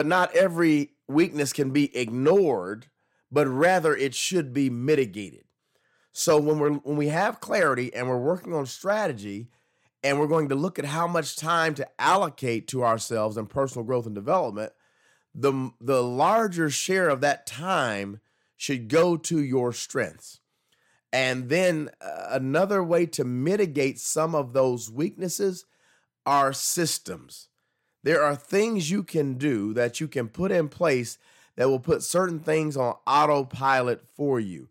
not every weakness can be ignored, but rather it should be mitigated. So when we're when we have clarity and we're working on strategy and we're going to look at how much time to allocate to ourselves and personal growth and development, the the larger share of that time should go to your strengths. And then uh, another way to mitigate some of those weaknesses are systems. There are things you can do that you can put in place that will put certain things on autopilot for you.